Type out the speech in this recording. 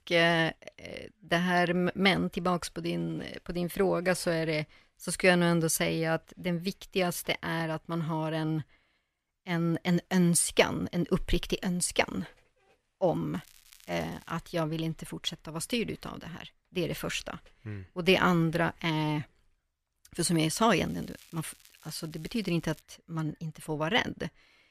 eh, det här, men tillbaka på din, på din fråga så är det, så ska jag nog ändå säga att den viktigaste är att man har en, en, en önskan, en uppriktig önskan om eh, att jag vill inte fortsätta vara styrd av det här. Det är det första. Mm. Och det andra är, för som jag sa igen, ändå, man, alltså det betyder inte att man inte får vara rädd.